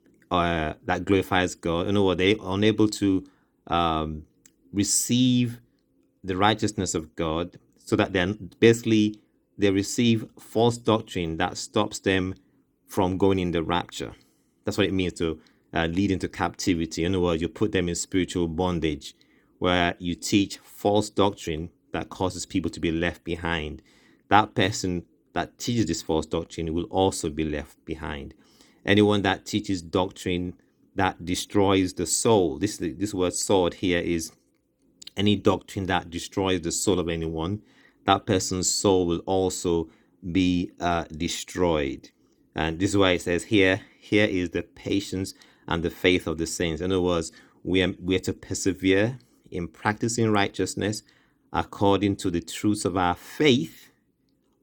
uh, that glorifies God. In know words, they are unable to um, receive the righteousness of God so that then basically they receive false doctrine that stops them from going into rapture. That's what it means to uh, lead into captivity. In other words, you put them in spiritual bondage where you teach false doctrine that causes people to be left behind. That person that teaches this false doctrine will also be left behind. Anyone that teaches doctrine that destroys the soul, this, this word sword here is any doctrine that destroys the soul of anyone, that person's soul will also be uh, destroyed. And this is why it says here, here is the patience and the faith of the saints. In other words, we are, we are to persevere in practicing righteousness according to the truths of our faith